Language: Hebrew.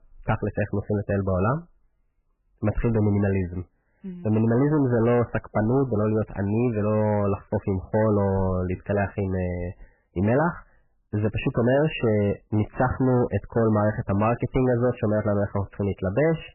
איך נוסעים לטייל בעולם, מתחיל במינימליזם. Mm-hmm. ומינימליזם זה לא סקפנות ולא להיות עני ולא לחפוף עם חול או להתקלח עם, אה, עם מלח, זה פשוט אומר שניצחנו את כל מערכת המרקטינג הזאת, שאומרת לנו איך אנחנו צריכים להתלבש,